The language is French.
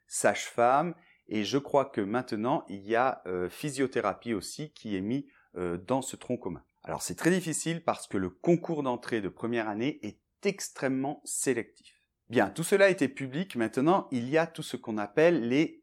sage-femme. Et je crois que maintenant, il y a euh, physiothérapie aussi qui est mis euh, dans ce tronc commun. Alors c'est très difficile parce que le concours d'entrée de première année est extrêmement sélectif. Bien, tout cela était public. Maintenant, il y a tout ce qu'on appelle